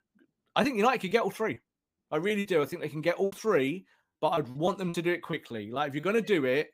I think United could get all three. I really do. I think they can get all three, but I'd want them to do it quickly. Like if you're going to do it,